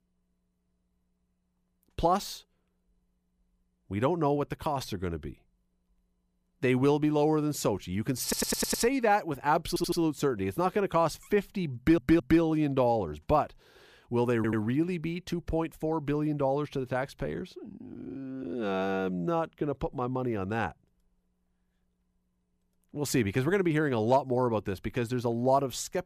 Plus, we don't know what the costs are going to be. They will be lower than Sochi. You can say that with absolute certainty. It's not going to cost $50 billion, but will they really be $2.4 billion to the taxpayers? I'm not going to put my money on that. We'll see, because we're going to be hearing a lot more about this, because there's a lot of